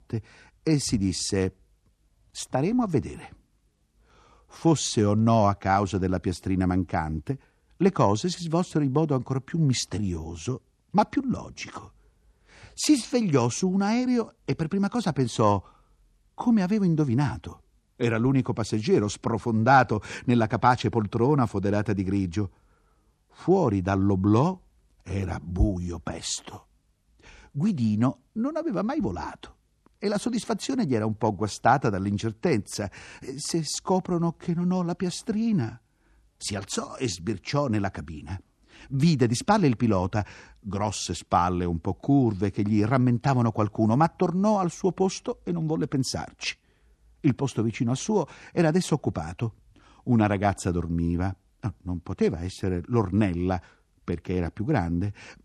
e si disse. Staremo a vedere. Fosse o no a causa della piastrina mancante, le cose si svolsero in modo ancora più misterioso, ma più logico. Si svegliò su un aereo e, per prima cosa, pensò: Come avevo indovinato? Era l'unico passeggero sprofondato nella capace poltrona foderata di grigio. Fuori dall'oblò era buio pesto. Guidino non aveva mai volato. La soddisfazione gli era un po' guastata dall'incertezza. Se scoprono che non ho la piastrina. Si alzò e sbirciò nella cabina. Vide di spalle il pilota, grosse spalle un po' curve che gli rammentavano qualcuno, ma tornò al suo posto e non volle pensarci. Il posto vicino al suo era adesso occupato. Una ragazza dormiva. Non poteva essere l'ornella perché era più grande,